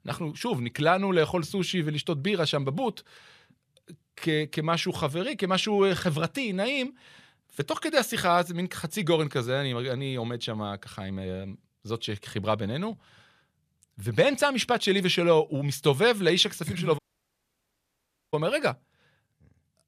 שוב, נקלענו לאכול סושי ולשתות בירה שם בבוט, כ- כמשהו חברי, כמשהו חברתי, נעים. ותוך כדי השיחה, זה מין חצי גורן כזה, אני, אני עומד שם ככה עם uh, זאת שחיברה בינינו, ובאמצע המשפט שלי ושלו, הוא מסתובב לאיש הכספים שלו ואומר, רגע,